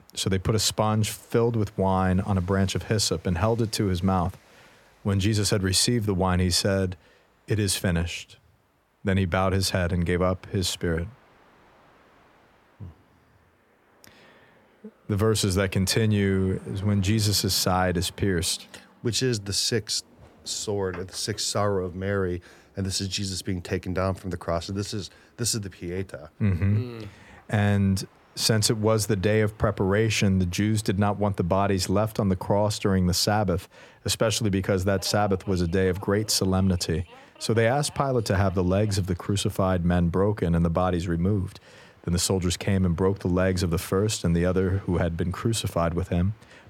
So they put a sponge filled with wine on a branch of hyssop and held it to his mouth. When Jesus had received the wine, he said, It is finished. Then he bowed his head and gave up his spirit. The verses that continue is when Jesus' side is pierced. Which is the sixth sword, the sixth sorrow of Mary, and this is Jesus being taken down from the cross. And this is this is the Pieta. Mm-hmm. Mm-hmm. And since it was the day of preparation, the Jews did not want the bodies left on the cross during the Sabbath, especially because that Sabbath was a day of great solemnity. So they asked Pilate to have the legs of the crucified men broken and the bodies removed. Then the soldiers came and broke the legs of the first and the other who had been crucified with him.